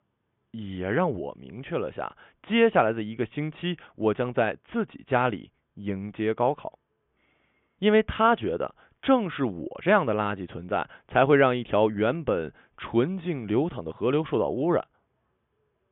，也让我明确了下，接下来的一个星期，我将在自己家里迎接高考，因为他觉得正是我这样的垃圾存在，才会让一条原本纯净流淌的河流受到污染。